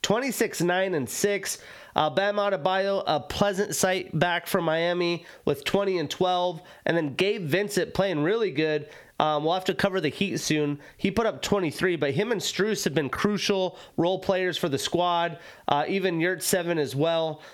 26-9 and 6. Uh, Bam Bio a pleasant sight back for Miami with 20 and 12 and then Gabe Vincent playing really good. Um, we'll have to cover the Heat soon. He put up 23, but him and Struce have been crucial role players for the squad. Uh, even Yurt 7 as well.